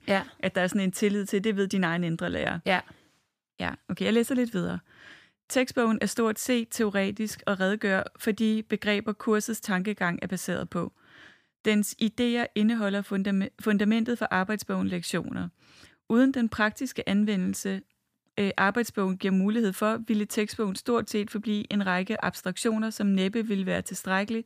Ja. At der er sådan en tillid til, det ved din egen indre lærer. Ja. Ja, okay, jeg læser lidt videre. Tekstbogen er stort set teoretisk og redegør for de begreber, kursets tankegang er baseret på. Dens idéer indeholder fundamentet for arbejdsbogen lektioner. Uden den praktiske anvendelse Arbejdsbogen giver mulighed for, ville tekstbogen stort set forblive en række abstraktioner, som næppe ville være tilstrækkeligt